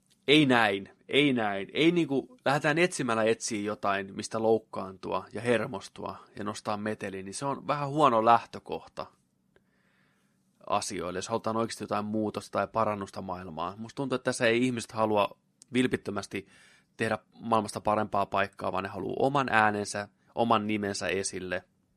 ei näin, ei näin, ei niin kuin, lähdetään etsimällä etsiä jotain, mistä loukkaantua ja hermostua ja nostaa meteliin, niin se on vähän huono lähtökohta asioille, jos halutaan oikeasti jotain muutosta tai parannusta maailmaa. Musta tuntuu, että tässä ei ihmiset halua vilpittömästi tehdä maailmasta parempaa paikkaa, vaan ne haluaa oman äänensä, oman nimensä esille,